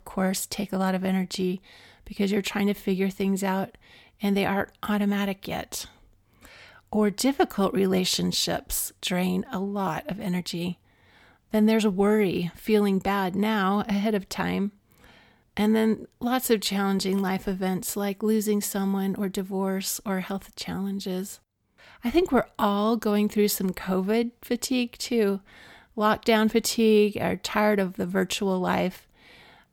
course, take a lot of energy because you're trying to figure things out and they aren't automatic yet. Or difficult relationships drain a lot of energy. Then there's worry, feeling bad now ahead of time and then lots of challenging life events like losing someone or divorce or health challenges. I think we're all going through some covid fatigue too. Lockdown fatigue, are tired of the virtual life.